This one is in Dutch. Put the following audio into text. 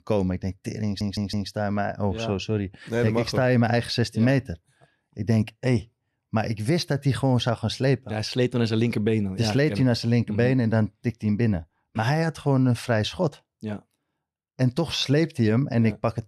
komen. Ik denk: Tering, sta mij. Oh, ja. zo sorry. Nee, dat ik, denk, mag ik sta ook. in mijn eigen 16-meter. Ja. Ik denk: Hé, maar ik wist dat hij gewoon zou gaan slepen. Ja, hij sleept dan zijn linkerbeen. Hij sleept naar zijn linkerbeen ja, mm-hmm. en dan tikt hij hem binnen. Maar hij had gewoon een vrij schot. En toch sleept hij hem en ja. ik pak het